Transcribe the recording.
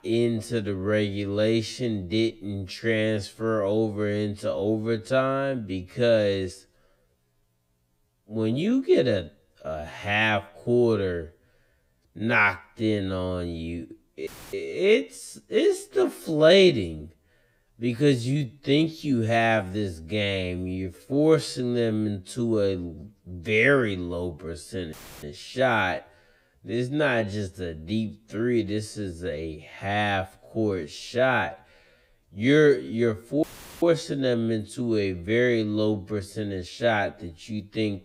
into the regulation didn't transfer over into overtime because when you get a, a half quarter knocked in on you it's, it's deflating because you think you have this game you're forcing them into a very low percentage shot this is not just a deep three this is a half court shot you're, you're forcing them into a very low percentage shot that you think